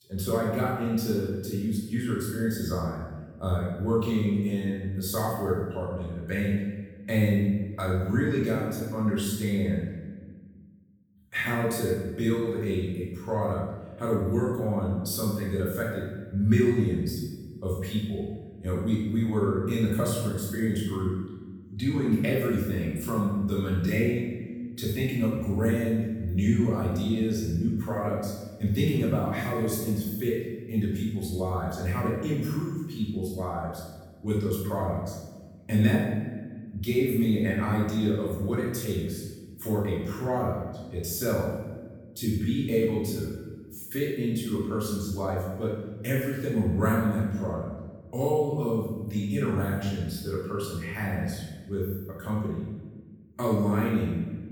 And so I got into, to use user experience design, uh, working in a software department at a bank. And I really got to understand how to build a, a product, how to work on something that affected millions of people. You know, we, we were in the customer experience group. Doing everything from the mundane to thinking up grand new ideas and new products and thinking about how those things fit into people's lives and how to improve people's lives with those products. And that gave me an idea of what it takes for a product itself to be able to fit into a person's life. But everything around that product, all of the interactions that a person has with a company aligning